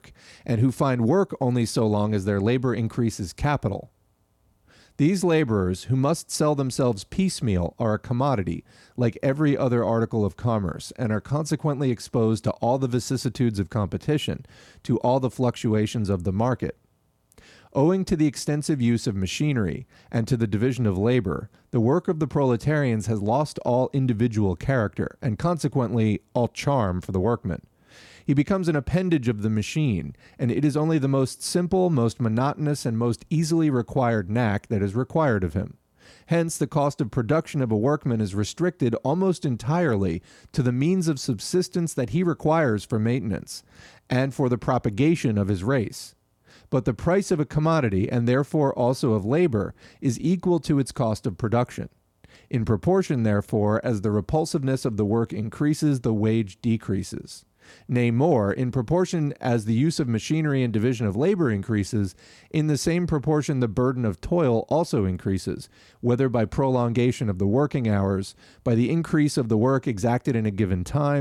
and who find work only so long as their labor increases capital. These laborers, who must sell themselves piecemeal, are a commodity, like every other article of commerce, and are consequently exposed to all the vicissitudes of competition, to all the fluctuations of the market. Owing to the extensive use of machinery, and to the division of labor, the work of the proletarians has lost all individual character, and consequently, all charm for the workmen. He becomes an appendage of the machine, and it is only the most simple, most monotonous, and most easily required knack that is required of him. Hence, the cost of production of a workman is restricted almost entirely to the means of subsistence that he requires for maintenance, and for the propagation of his race. But the price of a commodity, and therefore also of labor, is equal to its cost of production. In proportion, therefore, as the repulsiveness of the work increases, the wage decreases nay more in proportion as the use of machinery and division of labor increases in the same proportion the burden of toil also increases whether by prolongation of the working hours by the increase of the work exacted in a given